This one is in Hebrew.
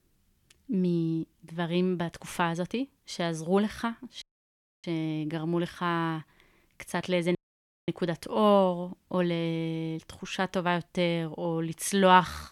מדברים בתקופה הזאתי שעזרו לך, שגרמו לך... קצת לאיזה נקודת אור, או לתחושה טובה יותר, או לצלוח